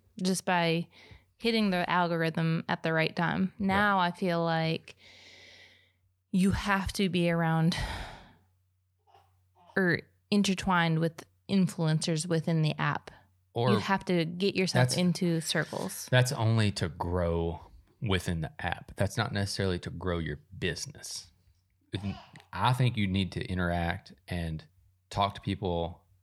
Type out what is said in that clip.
just by hitting the algorithm at the right time. Now yep. I feel like you have to be around or intertwined with. Influencers within the app, or you have to get yourself into circles. That's only to grow within the app, that's not necessarily to grow your business. I think you need to interact and talk to people